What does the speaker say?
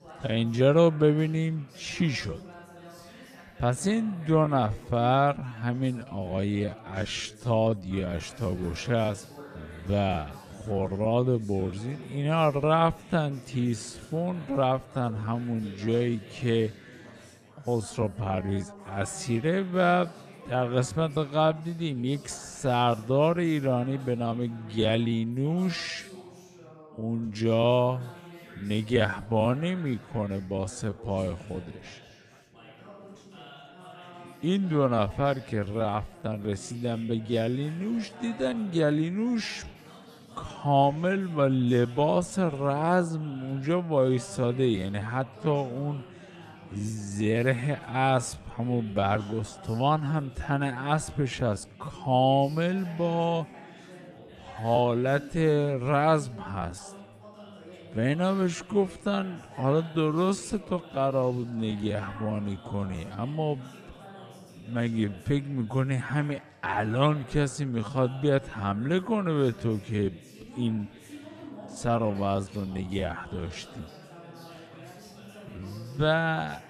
تا اینجا رو ببینیم چی شد پس این دو نفر همین آقای اشتاد یا اشتاگوشه است و خوراد برزین اینا رفتن تیسفون رفتن همون جایی که خسرو پرویز اسیره و در قسمت قبل دیدیم یک سردار ایرانی به نام گلینوش اونجا نگهبانی میکنه با سپاه خودش این دو نفر که رفتن رسیدن به گلینوش دیدن گلینوش کامل و لباس رزم اونجا وایساده یعنی حتی اون زره اسب همون برگستوان هم تن اسبش از کامل با حالت رزم هست و اینا بهش گفتن حالا درسته تو قرار بود نگهبانی کنی اما مگه فکر میکنی همین الان کسی میخواد بیاد حمله کنه به تو که این سر و وزن رو نگه داشتی و